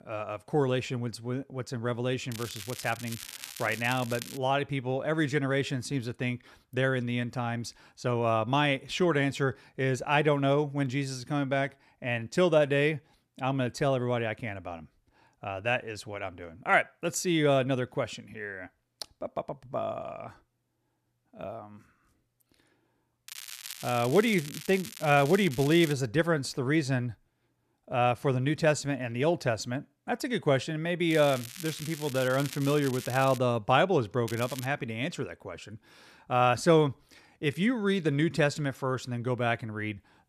uh, of correlation with what's in Revelation versus what's happening right now. But a lot of people, every generation seems to think they're in the end times. So, uh, my short answer is I don't know when Jesus is coming back. And until that day, I'm going to tell everybody I can about him. Uh, that is what I'm doing. All right, let's see uh, another question here. Um, uh, what do you think? Uh, what do you believe is the difference, the reason? Uh, for the New Testament and the Old Testament? That's a good question. Maybe uh, there's some people that are unfamiliar with the, how the Bible is broken up. I'm happy to answer that question. Uh, so if you read the New Testament first and then go back and read